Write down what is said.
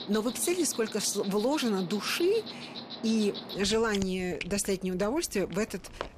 Но вы представляете, сколько вложено души и желание достать неудовольствие в этот